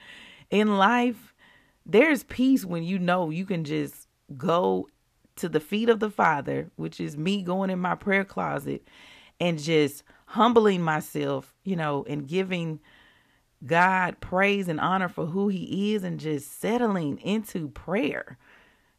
in life there's peace when you know you can just go to the feet of the father which is me going in my prayer closet and just humbling myself you know and giving god praise and honor for who he is and just settling into prayer